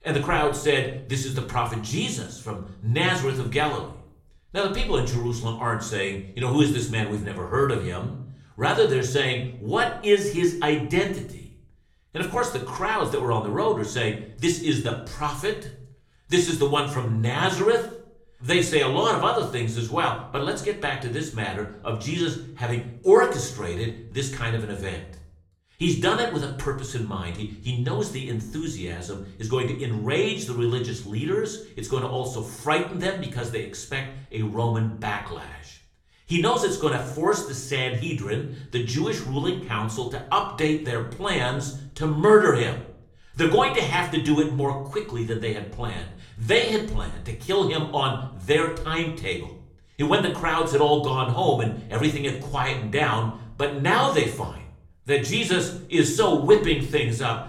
And the crowd said, This is the prophet Jesus from Nazareth of Galilee. Now, the people in Jerusalem aren't saying, you know, who is this man? We've never heard of him. Rather, they're saying, what is his identity? And of course, the crowds that were on the road are saying, this is the prophet. This is the one from Nazareth. They say a lot of other things as well. But let's get back to this matter of Jesus having orchestrated this kind of an event. He's done it with a purpose in mind. He, he knows the enthusiasm is going to enrage the religious leaders. It's going to also frighten them because they expect a Roman backlash. He knows it's going to force the Sanhedrin, the Jewish ruling council, to update their plans to murder him. They're going to have to do it more quickly than they had planned. They had planned to kill him on their timetable. And when the crowds had all gone home and everything had quietened down, but now they find. That Jesus is so whipping things up